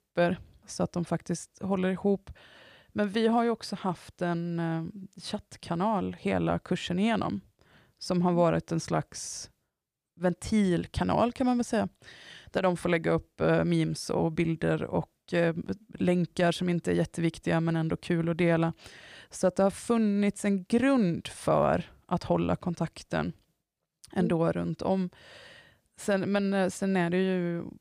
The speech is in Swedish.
så att de faktiskt håller ihop. Men vi har ju också haft en eh, chattkanal hela kursen igenom som har varit en slags ventilkanal kan man väl säga där de får lägga upp eh, memes och bilder och eh, länkar som inte är jätteviktiga men ändå kul att dela. Så att det har funnits en grund för att hålla kontakten ändå runt om. Sen, men sen är det ju